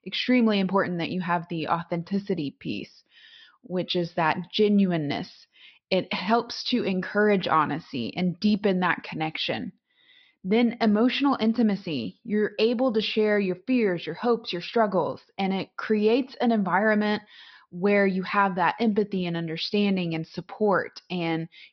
extremely important that you have the authenticity piece, which is that genuineness. It helps to encourage honesty and deepen that connection. Then emotional intimacy, you're able to share your fears, your hopes, your struggles, and it creates an environment where you have that empathy and understanding and support and